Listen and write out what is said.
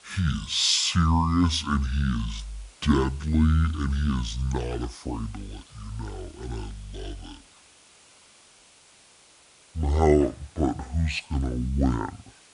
he is serious and he is deadly and he is not afraid to let you know. And I love it. How but who's gonna win?